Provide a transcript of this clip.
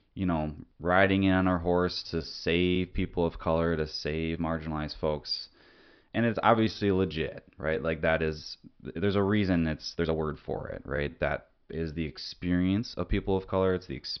you know, riding in on our horse to save people of color to save marginalized folks. And it's obviously legit, right? Like that is there's a reason it's there's a word for it, right? That is the experience of people of color. It's the